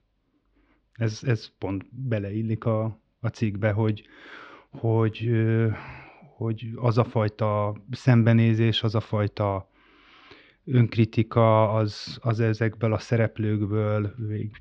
ez, ez, pont beleillik a, a cikkbe, hogy, hogy, uh, hogy az a fajta szembenézés, az a fajta önkritika az, az ezekből a szereplőkből,